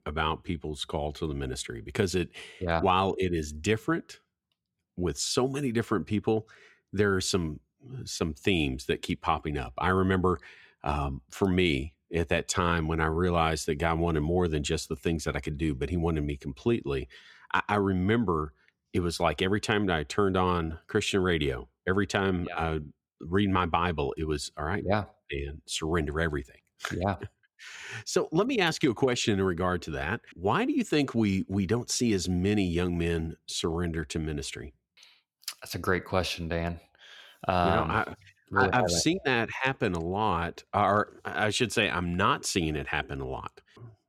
about people's call to the ministry because it yeah. while it is different with so many different people there are some some themes that keep popping up i remember um for me at that time when i realized that god wanted more than just the things that i could do but he wanted me completely i, I remember it was like every time that i turned on christian radio every time yeah. i Read my Bible, it was all right, yeah, and surrender everything, yeah, so let me ask you a question in regard to that. Why do you think we we don't see as many young men surrender to ministry? That's a great question, Dan um, you know, I, I, I've highlight. seen that happen a lot or I should say I'm not seeing it happen a lot.